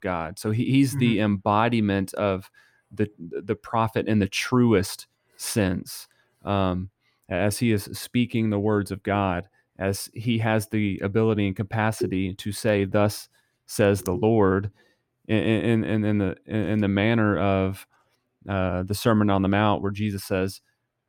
God. So he, he's mm-hmm. the embodiment of the the prophet in the truest sense. Um, as he is speaking the words of God, as he has the ability and capacity to say, Thus says the Lord, in, in, in, the, in the manner of uh, the Sermon on the Mount, where Jesus says,